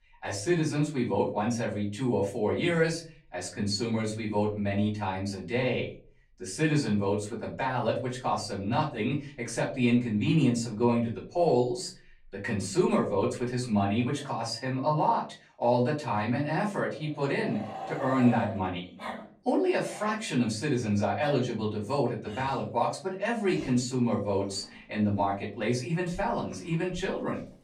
As citizens, we vote once every two or four years. As consumers, we vote many times a day. The citizen votes with a ballot, which costs him nothing except the inconvenience of going to the polls. The consumer votes with his money, which costs him a lot, all the time and effort he put in to earn that money. Only a fraction of citizens are eligible to vote at the ballot box, but every consumer votes in the marketplace, even felons, even children.